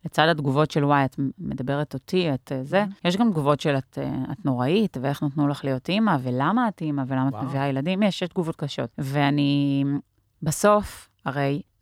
לצד התגובות של, וואי, את מדברת אותי, את זה, יש גם תגובות של, את, את נוראית, ואיך נתנו לך להיות אימא, ולמה את אימא, ולמה את מביאה ילדים, יש שש תגובות קשות. ואני, בסוף, הרי